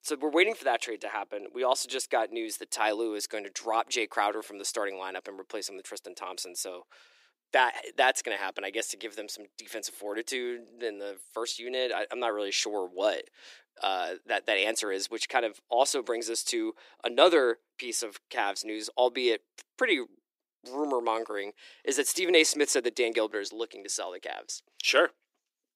so we're waiting for that trade to happen. We also just got news that Tyloo is going to drop Jay Crowder from the starting lineup and replace him with Tristan Thompson. So that that's going to happen, I guess, to give them some defensive fortitude in the first unit. I, I'm not really sure what uh, that that answer is, which kind of also brings us to another piece of Cavs news, albeit pretty. Rumor mongering is that Stephen A. Smith said that Dan Gilbert is looking to sell the Cavs. Sure,